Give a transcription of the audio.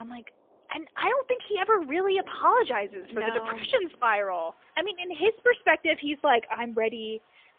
I'm like, and i don't think he ever really apologizes for no. the depression spiral i mean in his perspective he's like i'm ready